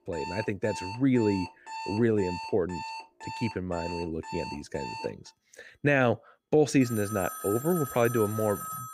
played. And I think that's really, really important to keep in mind when you're looking at these kinds of things. Now, bowl season is not over. We'll probably do a more